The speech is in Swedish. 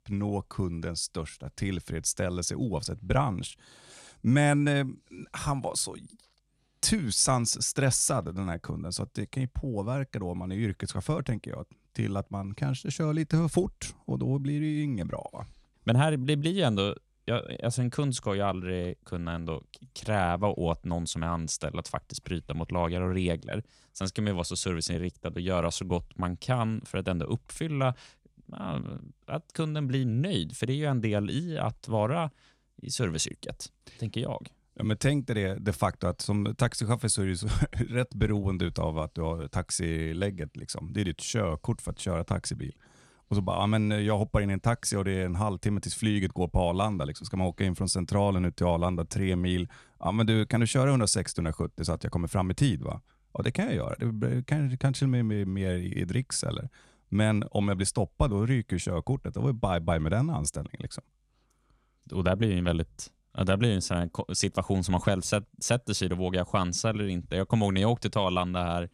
kundens största tillfredsställelse, oavsett bransch. Men eh, han var så tusans stressad, den här kunden, så att det kan ju påverka då om man är yrkeschaufför, tänker jag, till att man kanske kör lite för fort och då blir det ju inget bra. Va? Men här det blir ju ändå... Ja, alltså en kund ska ju aldrig kunna ändå kräva åt någon som är anställd att faktiskt bryta mot lagar och regler. Sen ska man ju vara så serviceinriktad och göra så gott man kan för att ändå uppfylla att kunden blir nöjd. För det är ju en del i att vara i serviceyrket, tänker jag. Ja, men tänk det det de facto, att som taxichaufför är du rätt beroende av att du har taxiläget. Liksom. Det är ditt körkort för att köra taxibil. Och så bara, ja, men jag hoppar in i en taxi och det är en halvtimme tills flyget går på Arlanda. Liksom. Ska man åka in från Centralen ut till Arlanda, tre mil? Ja, men du, kan du köra under 1670 så att jag kommer fram i tid? Va? Ja, det kan jag göra. Du, kan, kanske mer med, med i dricks eller? Men om jag blir stoppad, då ryker körkortet. Då var det bye-bye med den anställningen. Liksom. Och där blir det en, väldigt, där blir en sådan här situation som man själv sätter sig i. Då vågar chansen chansa eller inte? Jag kommer ihåg när jag åkte till Arlanda här